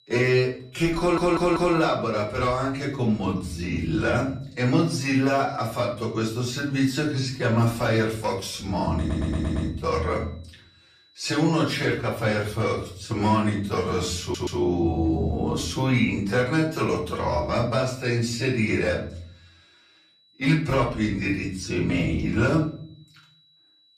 e che collabora però anche con Mozilla e Mozilla ha fatto questo servizio che si chiama Firefox Monitor se uno cerca Firefox Monitor su, su internet lo trova basta inserire il proprio indirizzo email